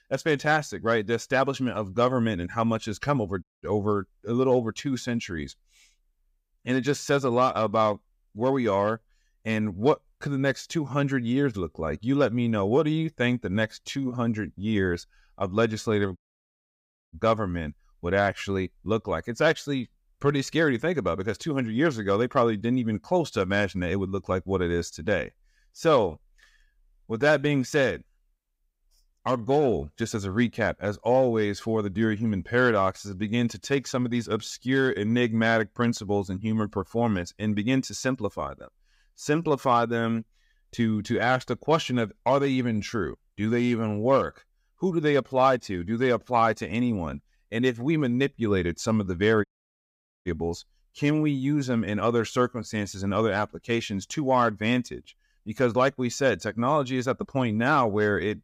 that's fantastic right the establishment of government and how much has come over over a little over two centuries and it just says a lot about where we are and what could the next 200 years look like you let me know what do you think the next 200 years of legislative government would actually look like it's actually pretty scary to think about because 200 years ago they probably didn't even close to imagine that it would look like what it is today so. With that being said, our goal, just as a recap, as always, for the dear human paradox, is begin to take some of these obscure enigmatic principles in human performance and begin to simplify them. Simplify them to, to ask the question of are they even true? Do they even work? Who do they apply to? Do they apply to anyone? And if we manipulated some of the variables, can we use them in other circumstances and other applications to our advantage? because like we said, technology is at the point now where it,